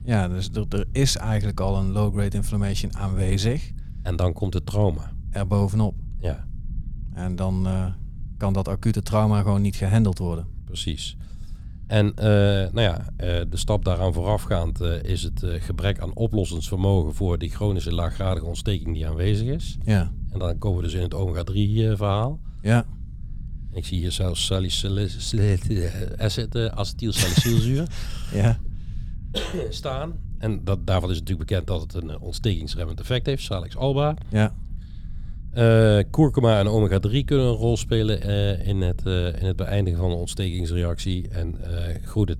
Ja, dus er is eigenlijk al een low-grade inflammation aanwezig. En dan komt het trauma er bovenop. Ja. En dan. Uh kan dat acute trauma gewoon niet gehandeld worden. Precies. En uh, nou ja, uh, de stap daaraan voorafgaand uh, is het uh, gebrek aan oplossingsvermogen... voor die chronische laaggradige ontsteking die aanwezig is. Ja. En dan komen we dus in het omega-3-verhaal. Uh, ja. Ik zie hier zelfs salicyl- salicyl- uh, acetylsalicylzuur ja. staan. En dat, daarvan is natuurlijk bekend dat het een ontstekingsremmend effect heeft. Salix alba. Ja. Uh, Kurkuma en omega-3 kunnen een rol spelen uh, in, het, uh, in het beëindigen van de ontstekingsreactie en uh, goede